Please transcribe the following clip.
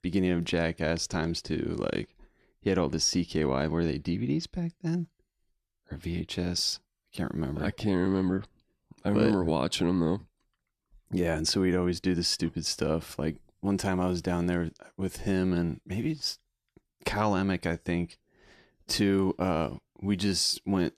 beginning of Jackass Times 2. Like, he had all the CKY. Were they DVDs back then? Or VHS? I can't remember. I can't remember. I but, remember watching them, though. Yeah, and so we'd always do the stupid stuff. Like, one time I was down there with him and maybe it's Kyle Emick, I think, too. Uh, we just went